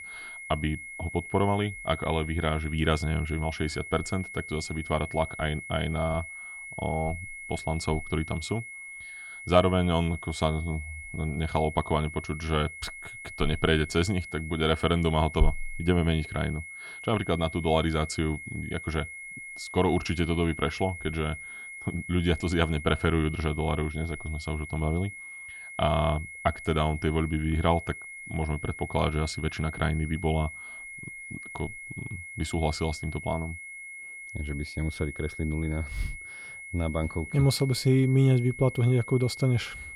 aby ho podporovali, ak ale vyhrá, že výrazne, že by mal 60%, tak to zase vytvára tlak aj, aj na o, poslancov, ktorí tam sú. Zároveň on ako sa no, nechal opakovane počuť, že psk, kto neprejde cez nich, tak bude referendum a hotovo, ideme meniť krajinu. Čo napríklad na tú dolarizáciu, akože skoro určite to doby prešlo, keďže ľudia to zjavne preferujú držať doláre už dnes, ako sme sa už o tom bavili. A ak teda on tie voľby vyhral, tak môžeme predpokladať, že asi väčšina krajiny by bola, ako by súhlasila s týmto plánom. Takže by ste museli kresliť nuly na, na bankovku. Nemusel by si míňať výplatu hneď, ako ju dostaneš.